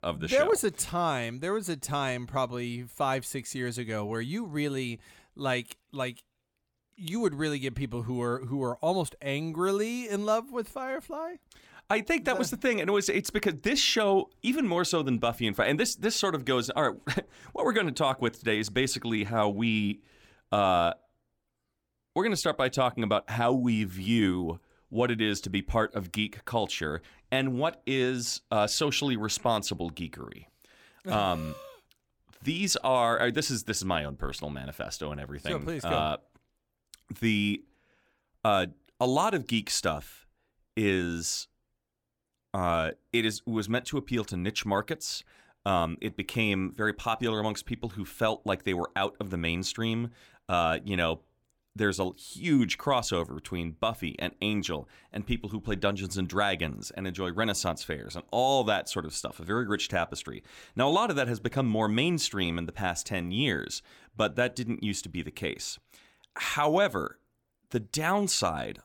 of the there show. There was a time there was a time probably five, six years ago, where you really like like you would really get people who are who are almost angrily in love with Firefly. I think that uh, was the thing. And it was it's because this show, even more so than Buffy and Firefly, and this this sort of goes all right what we're gonna talk with today is basically how we uh we're going to start by talking about how we view what it is to be part of geek culture and what is uh, socially responsible geekery. Um, these are this is this is my own personal manifesto and everything. So sure, please uh, go. The, uh, a lot of geek stuff is uh, it is was meant to appeal to niche markets. Um, it became very popular amongst people who felt like they were out of the mainstream. Uh, you know. There's a huge crossover between Buffy and Angel and people who play Dungeons and Dragons and enjoy Renaissance fairs and all that sort of stuff, a very rich tapestry. Now, a lot of that has become more mainstream in the past 10 years, but that didn't used to be the case. However, the downside